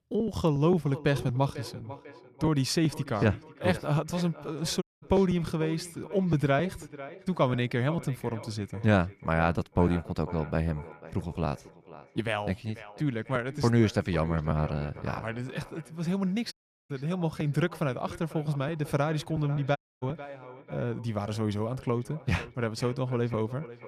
ongelooflijk pech met Magnussen. Door die safety car. Ja. Echt, het was een, een solide podium geweest, onbedreigd. Toen kwam in één keer Hamilton voor vorm te zitten. Ja, maar ja, dat podium komt ook wel bij hem, vroeg of laat. Jawel. Denk je niet? Tuurlijk, maar het is... Voor nu is het even jammer, maar uh, ja. ja. Maar dit is echt, het was helemaal niks Helemaal geen druk vanuit achter, volgens mij. De Ferraris konden hem niet bijhouden. Uh, die waren sowieso aan het kloten. Ja. Maar daar hebben we het zo toch wel even over.